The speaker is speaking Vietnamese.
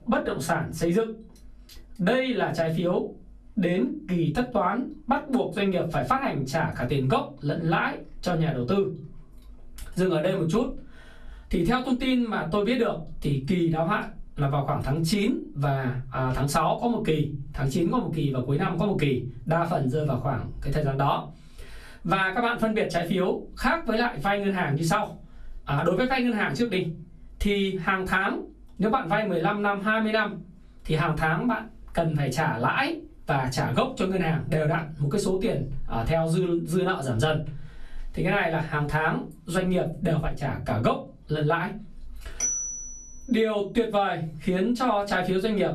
bất động sản xây dựng. Đây là trái phiếu đến kỳ tất toán bắt buộc doanh nghiệp phải phát hành trả cả tiền gốc lẫn lãi cho nhà đầu tư. Dừng ở đây một chút. Thì theo thông tin mà tôi biết được thì kỳ đáo hạn là vào khoảng tháng 9 và à, tháng 6 có một kỳ, tháng 9 có một kỳ và cuối năm có một kỳ, đa phần rơi vào khoảng cái thời gian đó. Và các bạn phân biệt trái phiếu khác với lại vay ngân hàng như sau. À, đối với vay ngân hàng trước đi. Thì hàng tháng, nếu bạn vay 15 năm, 20 năm thì hàng tháng bạn cần phải trả lãi và trả gốc cho ngân hàng đều đặn một cái số tiền à uh, theo dư, dư nợ giảm dần. Thì cái này là hàng tháng doanh nghiệp đều phải trả cả gốc lẫn lãi. Điều tuyệt vời khiến cho trái phiếu doanh nghiệp